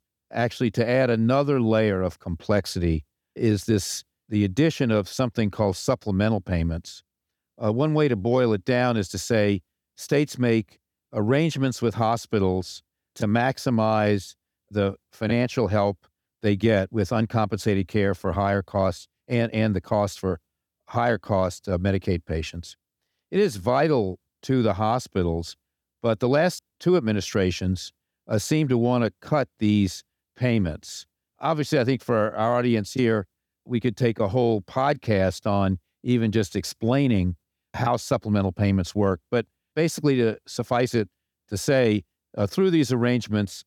actually to add another layer of complexity is this the addition of something called supplemental payments uh, one way to boil it down is to say states make arrangements with hospitals to maximize the financial help they get with uncompensated care for higher costs and, and the cost for higher cost uh, Medicaid patients. It is vital to the hospitals, but the last two administrations uh, seem to want to cut these payments. Obviously, I think for our audience here, we could take a whole podcast on even just explaining how supplemental payments work. But basically, to suffice it to say, uh, through these arrangements,